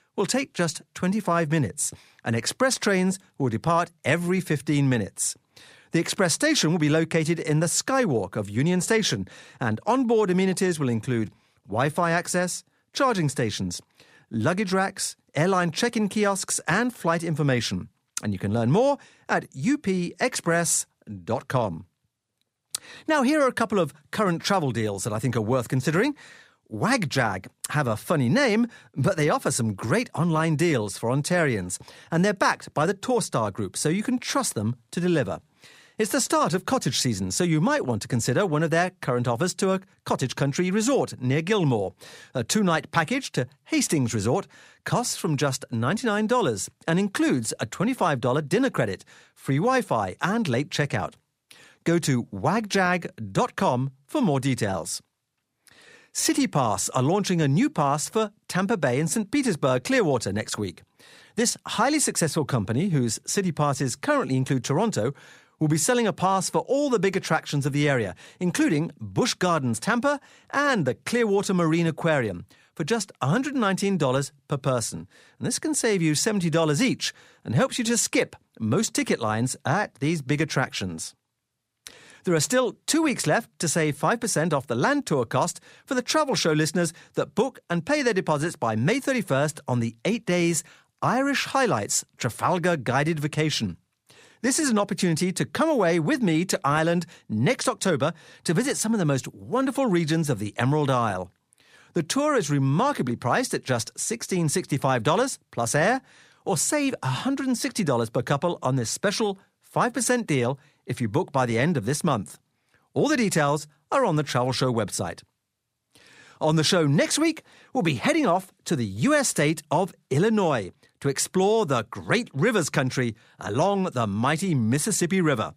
will take just 25 minutes, and express trains will depart every 15 minutes. The express station will be located in the skywalk of Union Station, and onboard amenities will include Wi Fi access, charging stations, luggage racks, airline check in kiosks, and flight information. And you can learn more at upexpress.com. Now, here are a couple of current travel deals that I think are worth considering. WagJag have a funny name, but they offer some great online deals for Ontarians, and they're backed by the Torstar Group, so you can trust them to deliver. It's the start of cottage season, so you might want to consider one of their current offers to a cottage country resort near Gilmore. A two night package to Hastings Resort costs from just $99 and includes a $25 dinner credit, free Wi Fi, and late checkout. Go to wagjag.com for more details. CityPass are launching a new pass for Tampa Bay and St. Petersburg Clearwater next week. This highly successful company, whose city passes currently include Toronto, Will be selling a pass for all the big attractions of the area, including Bush Gardens Tampa and the Clearwater Marine Aquarium, for just $119 per person. And this can save you $70 each and helps you to skip most ticket lines at these big attractions. There are still two weeks left to save 5% off the land tour cost for the travel show listeners that book and pay their deposits by May 31st on the eight days Irish Highlights Trafalgar Guided Vacation. This is an opportunity to come away with me to Ireland next October to visit some of the most wonderful regions of the Emerald Isle. The tour is remarkably priced at just $1665 plus air, or save $160 per couple on this special 5% deal if you book by the end of this month. All the details are on the Travel Show website. On the show next week, we'll be heading off to the US state of Illinois. To explore the Great Rivers Country along the mighty Mississippi River.